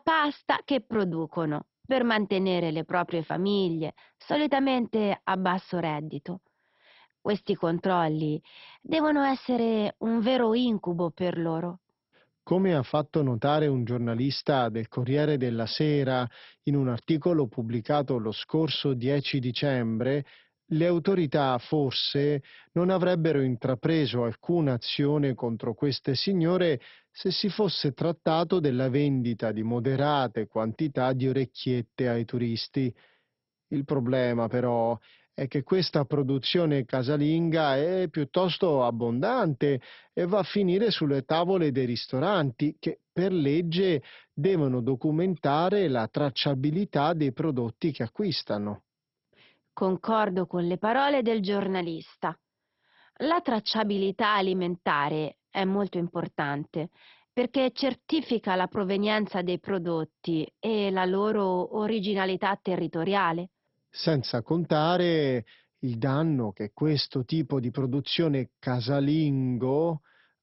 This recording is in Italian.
pasta che producono per mantenere le proprie famiglie, solitamente a basso reddito. Questi controlli devono essere un vero incubo per loro. Come ha fatto notare un giornalista del Corriere della Sera, in un articolo pubblicato lo scorso 10 dicembre, le autorità forse non avrebbero intrapreso alcuna azione contro queste signore se si fosse trattato della vendita di moderate quantità di orecchiette ai turisti. Il problema però è che questa produzione casalinga è piuttosto abbondante e va a finire sulle tavole dei ristoranti che per legge devono documentare la tracciabilità dei prodotti che acquistano. Concordo con le parole del giornalista. La tracciabilità alimentare è molto importante, perché certifica la provenienza dei prodotti e la loro originalità territoriale. Senza contare il danno che questo tipo di produzione casalingo